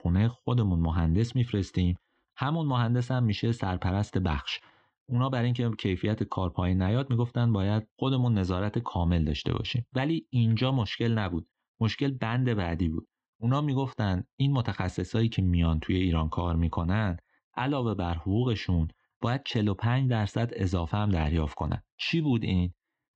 خودمون مهندس میفرستیم همون مهندس هم میشه سرپرست بخش اونا برای اینکه کیفیت کار پایین نیاد میگفتند باید خودمون نظارت کامل داشته باشیم ولی اینجا مشکل نبود مشکل بند بعدی بود اونا میگفتند این متخصصایی که میان توی ایران کار میکنن علاوه بر حقوقشون باید 45 درصد اضافه هم دریافت کنن چی بود این